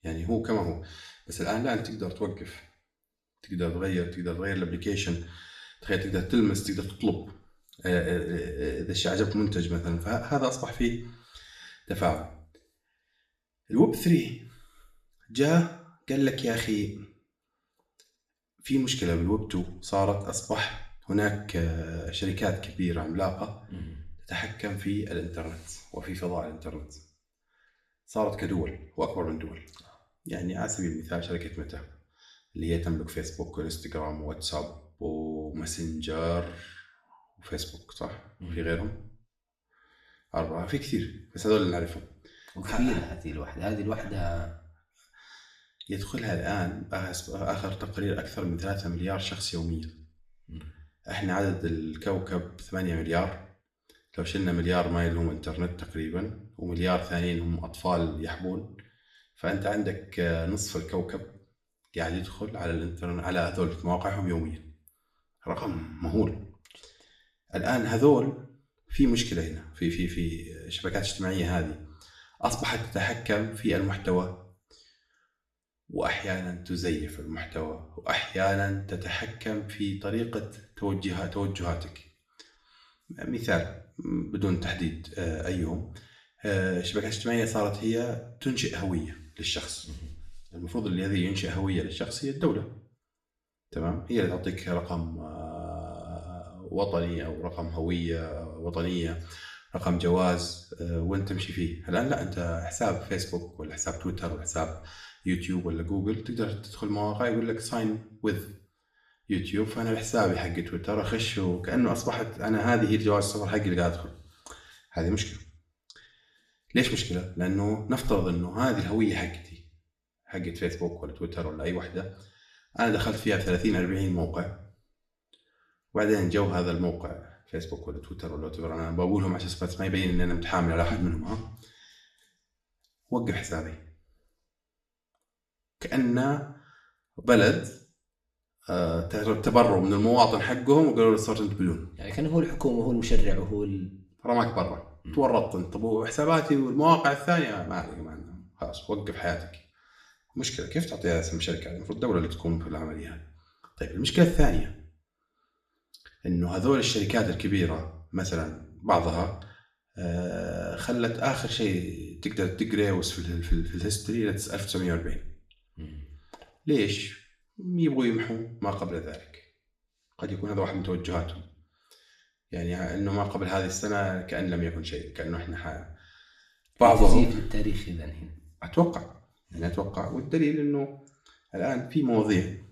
يعني هو كما هو بس الان لا انت تقدر توقف تقدر تغير تقدر تغير الابلكيشن تخيل تقدر, تقدر تلمس تقدر تطلب اذا شيء عجبك منتج مثلا فهذا اصبح فيه تفاعل الويب 3 جاء قال لك يا اخي في مشكله بالويب 2 صارت اصبح هناك شركات كبيره عملاقه تتحكم في الانترنت وفي فضاء الانترنت صارت كدول واكبر من دول يعني على سبيل المثال شركة متى اللي هي تملك فيسبوك وانستغرام وواتساب وماسنجر وفيسبوك صح؟ في غيرهم؟ أربعة في كثير بس هذول اللي نعرفهم وكثير هذه الوحدة هذه الوحدة يدخلها الآن آخر تقرير أكثر من ثلاثة مليار شخص يوميا م. إحنا عدد الكوكب ثمانية مليار لو شلنا مليار ما يلهم انترنت تقريبا ومليار ثانيين هم أطفال يحبون فانت عندك نصف الكوكب قاعد يدخل على الانترنت على هذول مواقعهم يوميا رقم مهول الان هذول في مشكله هنا في في في شبكات اجتماعيه هذه اصبحت تتحكم في المحتوى واحيانا تزيف المحتوى واحيانا تتحكم في طريقه توجه... توجهاتك مثال بدون تحديد ايهم الشبكات الاجتماعيه صارت هي تنشئ هويه للشخص مهم. المفروض الذي ينشئ هويه للشخص هي الدوله تمام هي اللي تعطيك رقم وطني او رقم هويه وطنيه رقم جواز وين تمشي فيه الان لا انت حساب فيسبوك ولا حساب تويتر ولا حساب يوتيوب ولا جوجل تقدر تدخل مواقع يقول لك ساين يوتيوب فانا بحسابي حق تويتر اخش وكانه اصبحت انا هذه هي الجواز السفر حقي اللي قاعد ادخل هذه مشكله ليش مشكلة؟ لأنه نفترض أنه هذه الهوية حقتي حقت فيسبوك ولا تويتر ولا أي وحدة أنا دخلت فيها ثلاثين أربعين موقع وبعدين جو هذا الموقع فيسبوك ولا تويتر ولا تويتر أنا بقولهم عشان بس ما يبين أني أنا متحامل على أحد منهم ها وقف حسابي كأنه بلد تبروا من المواطن حقهم وقالوا له صرت انت بدون يعني كان هو الحكومه هو المشرع وهو ال... رماك برا تورطت انت طب وحساباتي والمواقع الثانيه ما كمان خلاص وقف حياتك مشكله كيف تعطيها اسم شركه المفروض الدوله اللي تقوم في العمليه هذه طيب المشكله الثانيه انه هذول الشركات الكبيره مثلا بعضها آه خلت اخر شيء تقدر تقراه في الهستوري في في في 1940 ليش؟ يبغوا يمحوا ما قبل ذلك قد يكون هذا واحد من توجهاتهم يعني انه ما قبل هذه السنه كان لم يكن شيء كانه احنا حا... بعضهم للتاريخ اذا هنا اتوقع يعني اتوقع والدليل انه الان في مواضيع